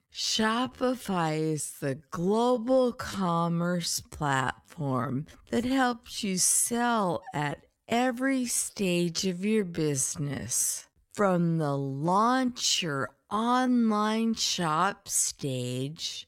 Shopify is the global commerce platform that helps you sell at every stage of your business. From the launch your online shop stage